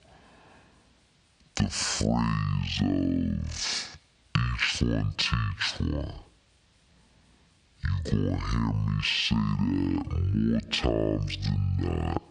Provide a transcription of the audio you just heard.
the phrase of each one teach one you're going to hear me say that more times than not